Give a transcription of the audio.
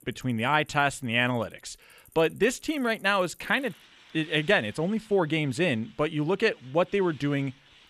between the eye test and the analytics, but this team right now is kind of it, again it's only four games in, but you look at what they were doing